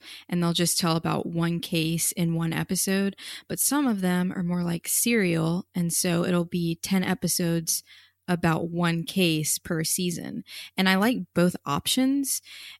and they'll just tell about one case in one episode. But some of them are more like serial. And so it'll be 10 episodes about one case per season. And I like both options.